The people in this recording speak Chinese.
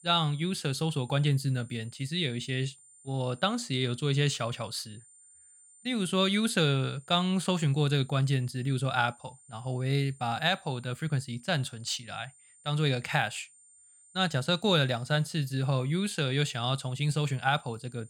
让 user 搜索关键字那边，其实有一些，我当时也有做一些小巧思。例如说，user 刚搜寻过这个关键字，例如说 Apple，然后我也把 Apple 的 frequency 暂存起来，当做一个 cache。那假设过了两三次之后，user 又想要重新搜寻 Apple 这个